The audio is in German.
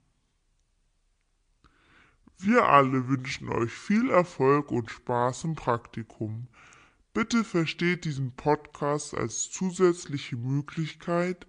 Wir alle wünschen euch viel Erfolg und Spaß im Praktikum. Bitte versteht diesen Podcast als zusätzliche Möglichkeit,